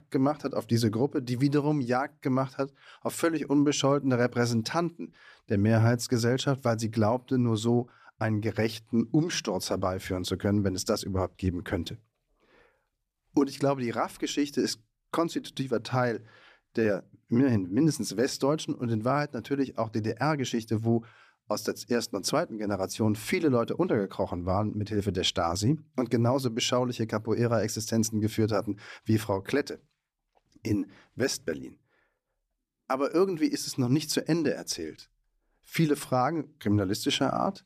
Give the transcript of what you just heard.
gemacht hat auf diese Gruppe, die wiederum Jagd gemacht hat auf völlig unbescholtene Repräsentanten der Mehrheitsgesellschaft, weil sie glaubte, nur so einen gerechten Umsturz herbeiführen zu können, wenn es das überhaupt geben könnte. Und ich glaube, die RAF-Geschichte ist konstitutiver Teil der, mindestens westdeutschen und in Wahrheit natürlich auch DDR-Geschichte, wo aus der ersten und zweiten Generation viele Leute untergekrochen waren mit Hilfe der Stasi und genauso beschauliche Capoeira Existenzen geführt hatten wie Frau Klette in Westberlin. Aber irgendwie ist es noch nicht zu Ende erzählt. Viele Fragen kriminalistischer Art